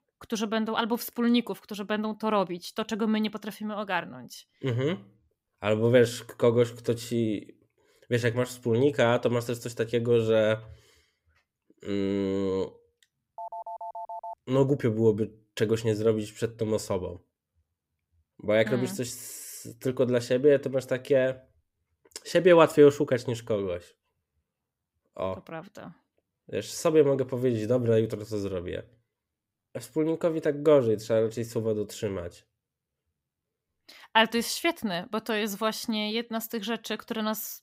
którzy będą, albo wspólników, którzy będą to robić, to czego my nie potrafimy ogarnąć. Mhm. Albo wiesz, kogoś, kto ci, wiesz, jak masz wspólnika, to masz też coś takiego, że. No głupio byłoby czegoś nie zrobić przed tą osobą. Bo jak mm. robisz coś tylko dla siebie, to masz takie... siebie łatwiej oszukać niż kogoś. O. To prawda. Wiesz, sobie mogę powiedzieć, dobra, jutro to zrobię. A wspólnikowi tak gorzej, trzeba raczej słowo dotrzymać. Ale to jest świetne, bo to jest właśnie jedna z tych rzeczy, które nas